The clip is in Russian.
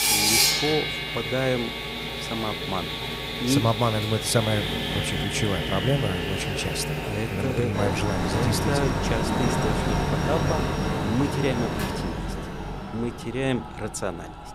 легко впадаем в самообман. И самообман, я думаю, это самая вообще ключевая проблема очень часто, это, когда мы принимаем желаемое за действительное. Это частый источник факапа, мы теряем объективность. Мы теряем